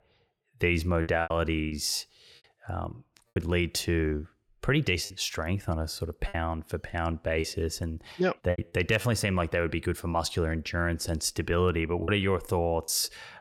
these modalities um, could lead to pretty decent strength on a sort of pound for pound basis and yep. they, they definitely seem like they would be good for muscular endurance and stability but what are your thoughts